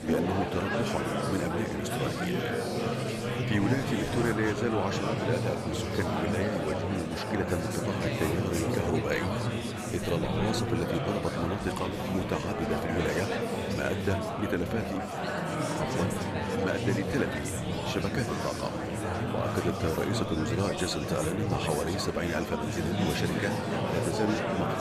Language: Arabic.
بانه تربح من ابناء الاستراليين. في ولايه فيكتوريا لا يزال عشرات الالاف من سكان الولايه يواجهون مشكله انقطاع التيار الكهربائي اثر العواصف التي ضربت مناطق متعدده في الولايه ما ادى لتلفات عفوا ما ادى لتلف شبكات الطاقه واكدت رئيسه الوزراء جاسنت تالن ان حوالي 70 الف منزل وشركه لا تزال